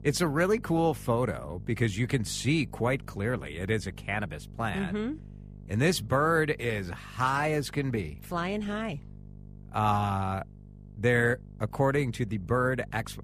It's a really cool photo because you can see quite clearly it is a cannabis plant mm-hmm. and this bird is high as can be. Flying high. Uh they're according to the bird ex-